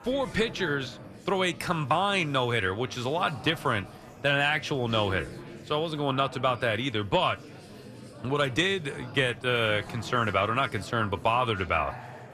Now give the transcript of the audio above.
four pitchers throw a combined no-hitter which is a lot different than an actual no-hitter so i wasn't going nuts about that either but what i did get uh, concerned about or not concerned but bothered about